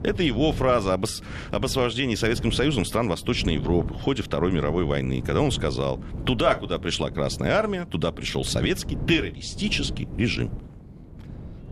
Это его фраза об, ос- об освобождении Советским Союзом стран Восточной Европы в ходе Второй мировой войны, когда он сказал, туда, куда пришла Красная Армия, туда пришел советский террористический режим.